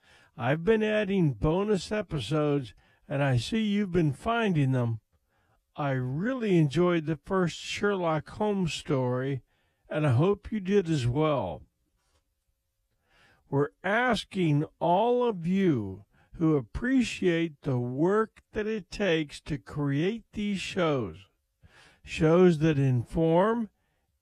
I've been adding bonus episodes and I see you've been finding them. I really enjoyed the first Sherlock Holmes story and I hope you did as well. We're asking all of you who appreciate the work that it takes to create these shows, shows that inform,